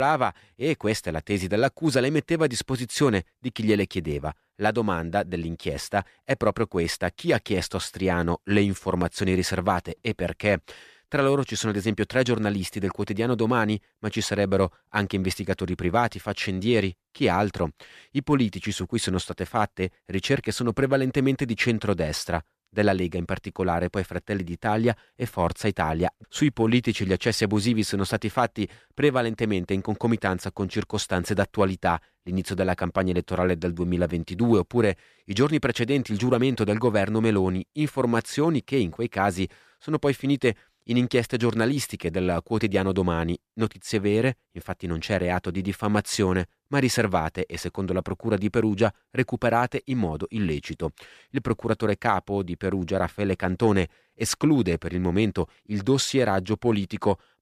e, questa è la tesi dell'accusa, le metteva a disposizione di chi gliele chiedeva. La domanda dell'inchiesta è proprio questa, chi ha chiesto a Striano le informazioni riservate e perché? Tra loro ci sono ad esempio tre giornalisti del quotidiano Domani, ma ci sarebbero anche investigatori privati, faccendieri, chi altro? I politici su cui sono state fatte ricerche sono prevalentemente di centrodestra, della Lega in particolare, poi Fratelli d'Italia e Forza Italia. Sui politici gli accessi abusivi sono stati fatti prevalentemente in concomitanza con circostanze d'attualità, l'inizio della campagna elettorale del 2022 oppure i giorni precedenti il giuramento del governo Meloni, informazioni che in quei casi sono poi finite... In inchieste giornalistiche del quotidiano Domani, notizie vere, infatti non c'è reato di diffamazione, ma riservate e, secondo la Procura di Perugia, recuperate in modo illecito. Il procuratore capo di Perugia, Raffaele Cantone, esclude per il momento il dossieraggio politico,